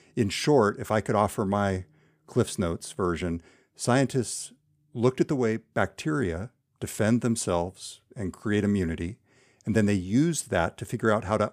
in short, if I could offer my Cliff's Notes version, scientists looked at the way bacteria defend themselves and create immunity. And then they used that to figure out how to